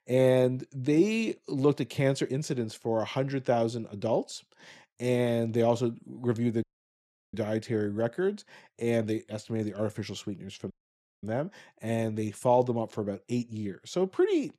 And they looked at cancer incidence for 100,000 adults and they also reviewed the dietary records and they estimated the artificial sweeteners from them and they followed them up for about 8 years so a pretty